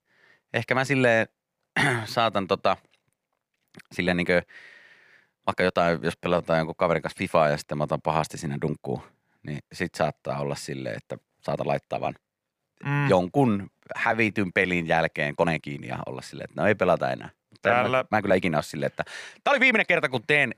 mä silleen saatan tota, silleen niin vaikka jotain, jos pelataan jonkun kaverin kanssa FIFAa ja sitten mä otan pahasti sinne dunkkuun, niin sit saattaa olla silleen, että saatan laittaa vaan Mm. jonkun hävityn pelin jälkeen koneen kiinni ja olla silleen, että no ei pelata enää. Täällä... Mä en kyllä ikinä ole sille, että tämä oli viimeinen kerta, kun teen